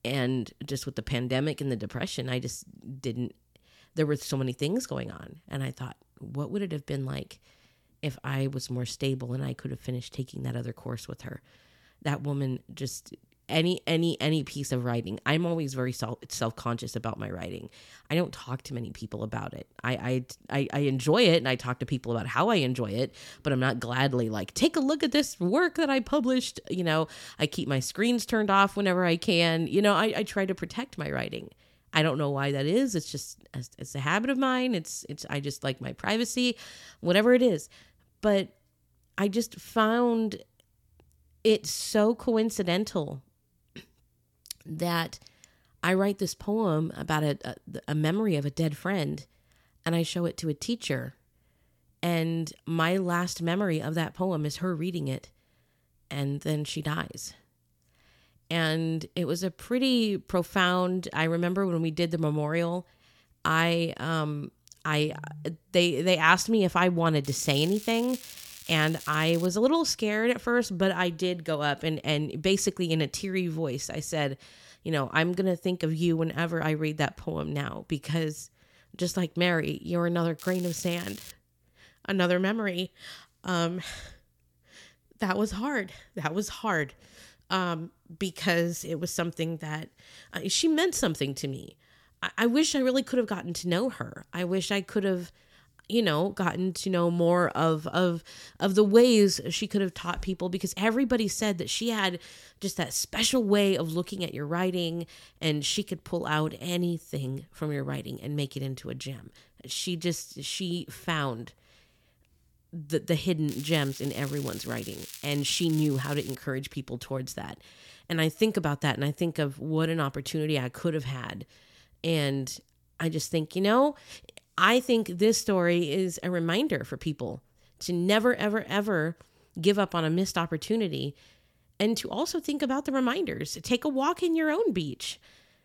and just with the pandemic and the depression I just didn't there were so many things going on. And I thought, what would it have been like if I was more stable and I could have finished taking that other course with her? That woman, just any, any, any piece of writing. I'm always very self-conscious about my writing. I don't talk to many people about it. I I, I, I enjoy it and I talk to people about how I enjoy it, but I'm not gladly like, take a look at this work that I published. You know, I keep my screens turned off whenever I can. You know, I, I try to protect my writing. I don't know why that is. It's just it's a habit of mine. It's it's I just like my privacy, whatever it is. But I just found it so coincidental that I write this poem about a a, a memory of a dead friend and I show it to a teacher and my last memory of that poem is her reading it and then she dies. And it was a pretty profound. I remember when we did the memorial. I um, I they they asked me if I wanted to say anything, and I was a little scared at first, but I did go up and and basically in a teary voice I said, you know I'm gonna think of you whenever I read that poem now because just like Mary, you're another grain of sand, another memory. Um, that was hard. That was hard um because it was something that uh, she meant something to me I-, I wish i really could have gotten to know her i wish i could have you know gotten to know more of of of the ways she could have taught people because everybody said that she had just that special way of looking at your writing and she could pull out anything from your writing and make it into a gem she just she found the, the hidden gems in everyone's writing. And she knew how to encourage people towards that. And I think about that and I think of what an opportunity I could have had. And I just think, you know, I think this story is a reminder for people to never, ever, ever give up on a missed opportunity and to also think about the reminders, take a walk in your own beach.